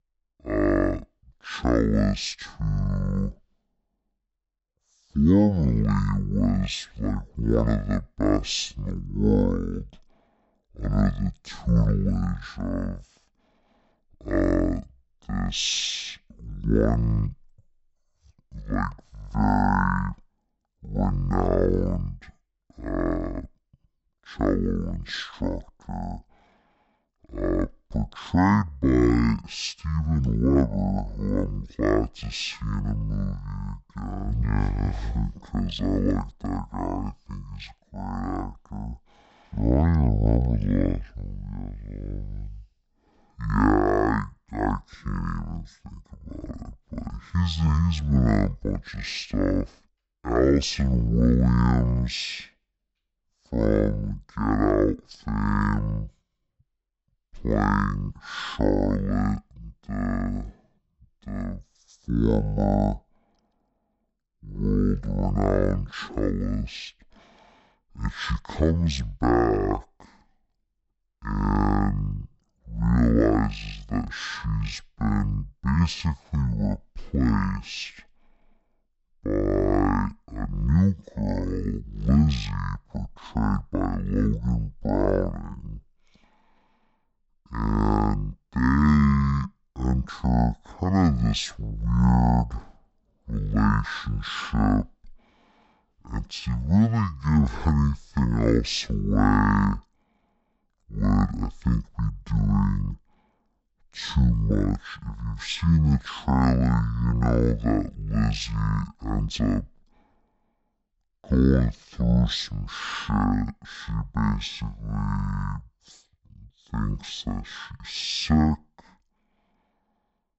uh, cellist who, formerly was like one of the best in the world under the tutelage of uh, this one, like very renowned uh, cello instructor, uh, portrayed by Steven Weber, who I'm glad to see in a movie again. because yeah. I like that guy. I think he's a great actor. I don't even remember the last movie I saw him in. Yeah, I, I can't even think about it. But he's he's been in a bunch of stuff. Allison Williams from Get Out, Fame playing Charlotte, the the former world-renowned cellist. And she comes back and realizes that she's been basically replaced by a new girl, Lizzie, portrayed by Logan Browning. And they enter kind of this weird relationship. And to really give anything else away would I think be doing too much. If you've seen the trailer, you know that Lizzie ends up Going through some shit, she basically f- thinks that she's sick,